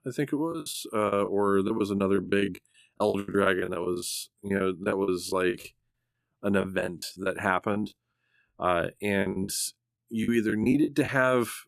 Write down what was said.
i think it was uh or there was another big elder dragon that was you know that was like an event that happened. Uh, and you either needed to have